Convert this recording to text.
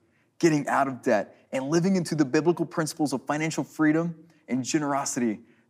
getting out of debt and living into the biblical principles of financial freedom and generosity